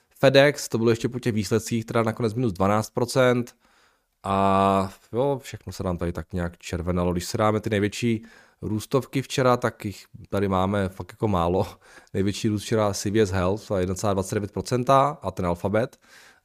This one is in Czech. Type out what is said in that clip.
FedEx, to bylo ještě po těch výsledcích, teda nakonec minus 12%. A jo, všechno se nám tady tak nějak červenalo. Když se dáme ty největší Růstovky včera, tak jich tady máme fakt jako málo, největší růst včera CVS Health a 1,29% a ten Alphabet